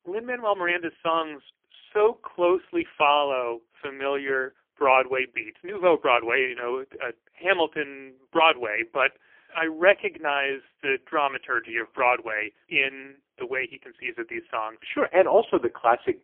Lin Manuel Miranda's songs so closely follow familiar broadway beats nouveau broadway you know uh, hamilton broadway but i recognize the dramaturgy of broadway in the way he conceives of these songs sure and also the classic